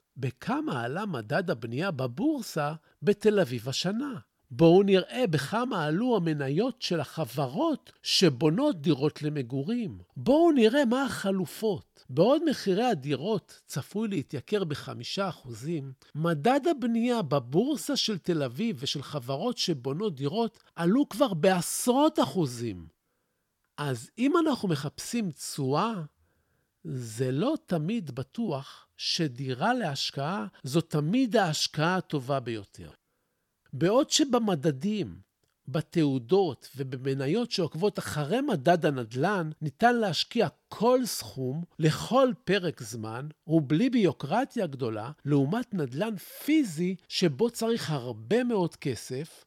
בכמה עלה מדד הבנייה בבורסה בתל אביב השנה. בואו נראה בכמה עלו המניות של החברות שבונות דירות למגורים. בואו נראה מה החלופות. בעוד מחירי הדירות צפוי להתייקר בחמישה אחוזים, מדד הבנייה בבורסה של תל אביב ושל חברות שבונות דירות עלו כבר בעשרות אחוזים. אז אם אנחנו מחפשים תשואה, זה לא תמיד בטוח שדירה להשקעה זו תמיד ההשקעה הטובה ביותר. בעוד שבמדדים, בתעודות ובמניות שעוקבות אחרי מדד הנדל"ן, ניתן להשקיע כל סכום לכל פרק זמן, ובלי ביוקרטיה גדולה, לעומת נדל"ן פיזי שבו צריך הרבה מאוד כסף,